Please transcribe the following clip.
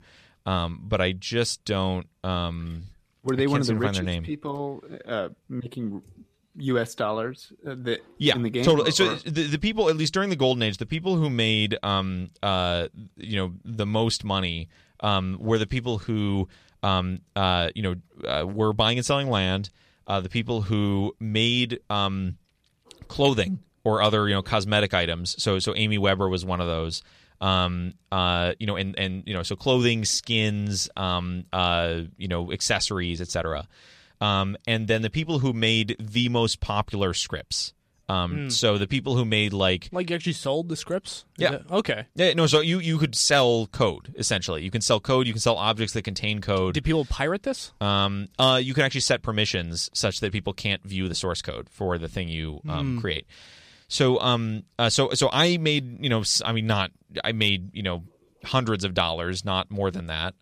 Um, but I just don't. Um, Were they I can't one of the to richest people? Uh, making. U.S. dollars, that yeah, in the game totally. Or, so the, the people, at least during the golden age, the people who made um uh you know the most money um were the people who um uh you know uh, were buying and selling land, uh the people who made um clothing or other you know cosmetic items. So so Amy Weber was one of those um uh you know and and you know so clothing skins um uh you know accessories etc. Um, and then the people who made the most popular scripts um, mm. so the people who made like like you actually sold the scripts yeah, yeah. okay yeah, no so you, you could sell code essentially you can sell code you can sell objects that contain code did people pirate this um, uh, you can actually set permissions such that people can't view the source code for the thing you um, mm. create so um, uh, so so I made you know I mean not I made you know, Hundreds of dollars, not more than that.